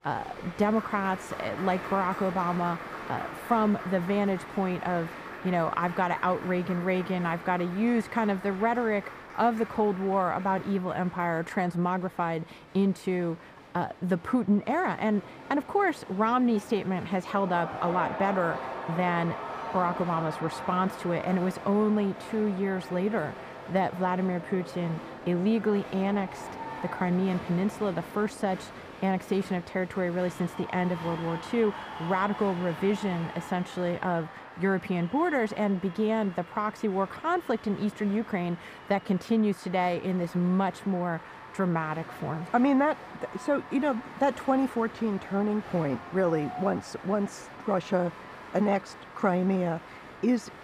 Democrats like Barack Obama uh, from the vantage point of, you know, I've got to out Reagan, Reagan. I've got to use kind of the rhetoric of the Cold War about evil empire transmogrified into uh, the Putin era. And and of course, Romney's statement has held up a lot better than barack obama's response to it and it was only two years later that vladimir putin illegally annexed the crimean peninsula the first such annexation of territory really since the end of world war ii radical revision essentially of european borders and began the proxy war conflict in eastern ukraine that continues today in this much more dramatic form i mean that so you know that 2014 turning point really once once russia Annexed Crimea is